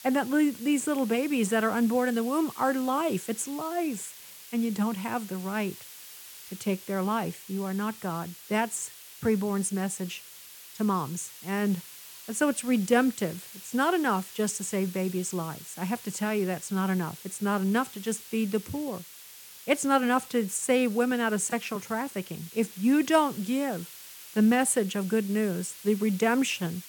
And that li- these little babies that are unborn in the womb are life. It's life. And you don't have the right to take their life. You are not God. That's preborn's message to moms. And so it's redemptive. It's not enough just to save babies' lives. I have to tell you, that's not enough. It's not enough to just feed the poor. It's not enough to save women out of sexual trafficking. If you don't give the message of good news, the redemption